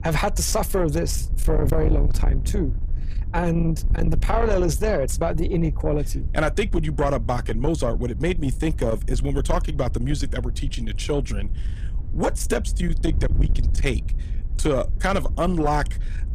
have had to suffer this for a very long time too and and the parallel is there it's about the inequality and i think when you brought up bach and mozart what it made me think of is when we're talking about the music that we're teaching the children what steps do you think that we can take to kind of unlock